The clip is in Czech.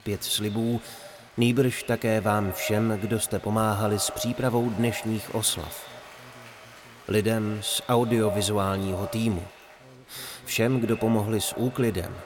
pět slibů, nýbrž také vám všem, kdo jste pomáhali s přípravou dnešních oslav. Lidem z audiovizuálního týmu. Všem, kdo pomohli s úklidem.